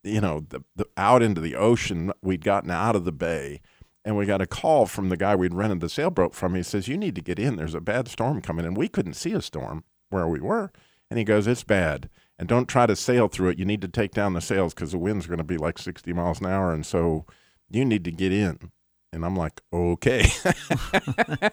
you know, the, the, out into the ocean, we'd gotten out of the bay. And we got a call from the guy we'd rented the sailboat from. He says, You need to get in. There's a bad storm coming. And we couldn't see a storm where we were. And he goes, It's bad. And don't try to sail through it. You need to take down the sails because the wind's going to be like 60 miles an hour. And so you need to get in. And I'm like, Okay.